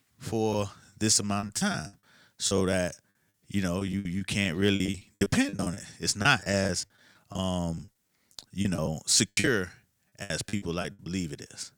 for this amount of time so that you know you you can't really depend on it it's not as um you know secure as people like to believe it is,